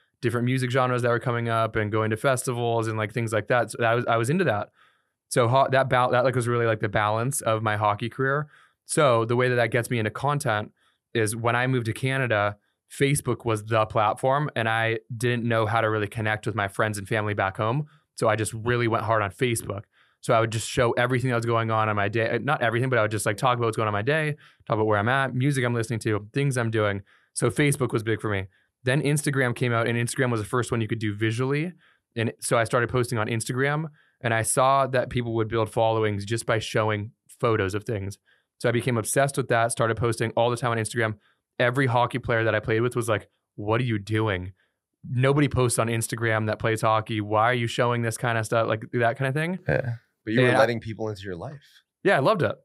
different music genres that were coming up and going to festivals and like things like that so that I, was, I was into that so ho- that ba- that like was really like the balance of my hockey career so the way that that gets me into content is when i moved to canada facebook was the platform and i didn't know how to really connect with my friends and family back home so i just really went hard on facebook so I would just show everything that was going on on my day—not everything, but I would just like talk about what's going on in my day, talk about where I'm at, music I'm listening to, things I'm doing. So Facebook was big for me. Then Instagram came out, and Instagram was the first one you could do visually. And so I started posting on Instagram, and I saw that people would build followings just by showing photos of things. So I became obsessed with that. Started posting all the time on Instagram. Every hockey player that I played with was like, "What are you doing? Nobody posts on Instagram that plays hockey. Why are you showing this kind of stuff like that kind of thing?" Yeah. But you and were letting I, people into your life. Yeah, I loved it.